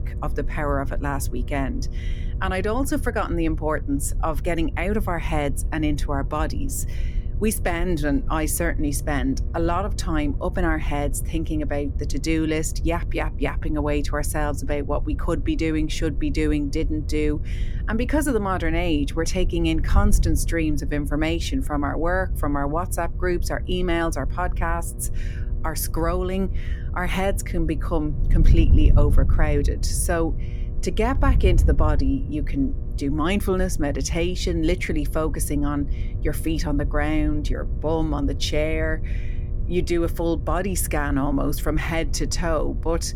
of the power of it last weekend. And I'd also forgotten the importance of getting out of our heads and into our bodies. We spend, and I certainly spend, a lot of time up in our heads thinking about the to do list, yap, yap, yapping away to ourselves about what we could be doing, should be doing, didn't do. And because of the modern age, we're taking in constant streams of information from our work, from our WhatsApp groups, our emails, our podcasts, our scrolling. Our heads can become completely overcrowded. So to get back into the body, you can do mindfulness meditation, literally focusing on your feet on the ground, your bum on the chair, you do a full body scan almost from head to toe. But